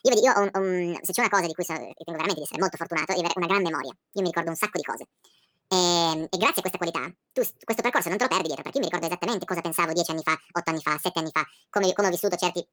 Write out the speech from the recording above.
io vedi: io ho un, ho un... se c'è una cosa di cui tengo veramente di essere molto fortunato, è di avere una gran memoria. Io mi ricordo un sacco di cose, e, e grazie a questa qualità. Questo percorso non te lo perdi dietro perché io mi ricordo esattamente cosa pensavo dieci anni fa, otto anni fa, sette anni fa, come, come ho vissuto certi